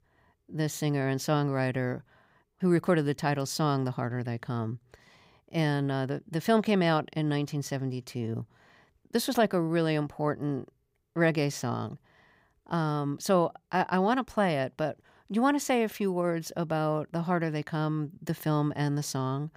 The singer and songwriter who recorded the title song, The Harder They Come. And uh, the, the film came out in 1972. This was like a really important reggae song. Um, so I, I want to play it, but do you want to say a few words about The Harder They Come, the film and the song,